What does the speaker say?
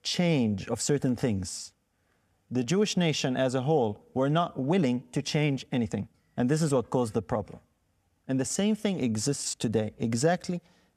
change of certain things. The Jewish nation as a whole were not willing to change anything. And this is what caused the problem. And the same thing exists today, exactly